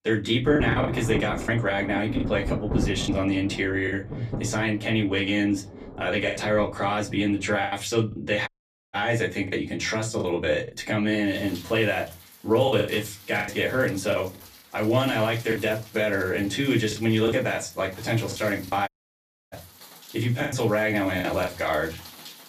they're deeper now because they got Frank Rag. he can play a couple positions on the interior. Mm-hmm. They signed Kenny Wiggins. Uh, they got Tyrell Crosby in the draft, so they have guys I think that you can trust a little bit to come in and play that role if, if guys get hurt. And so, I one, I like their depth better. And two, just when you look at that like potential starting five, got if you pencil Rag in at left guard,